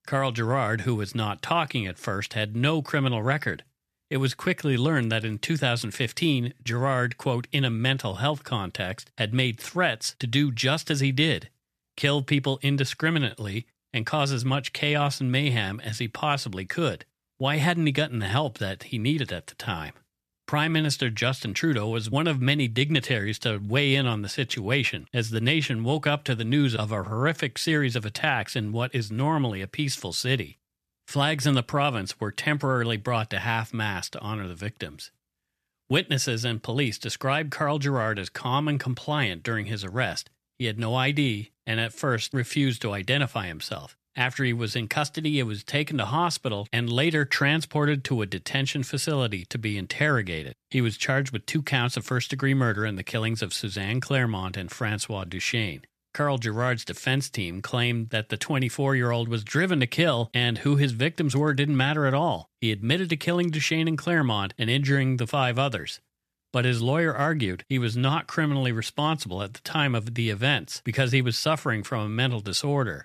carl gerard who was not talking at first had no criminal record. It was quickly learned that in 2015, Gerard, quote, in a mental health context, had made threats to do just as he did kill people indiscriminately and cause as much chaos and mayhem as he possibly could. Why hadn't he gotten the help that he needed at the time? Prime Minister Justin Trudeau was one of many dignitaries to weigh in on the situation as the nation woke up to the news of a horrific series of attacks in what is normally a peaceful city. Flags in the province were temporarily brought to half-mast to honor the victims. Witnesses and police described Carl Gerard as calm and compliant during his arrest. He had no ID and at first refused to identify himself. After he was in custody, he was taken to hospital and later transported to a detention facility to be interrogated. He was charged with two counts of first-degree murder in the killings of Suzanne Claremont and Francois Duchaine. Carl Gerard's defense team claimed that the 24-year-old was driven to kill and who his victims were didn't matter at all. He admitted to killing Deshawn and Claremont and injuring the five others. But his lawyer argued he was not criminally responsible at the time of the events because he was suffering from a mental disorder.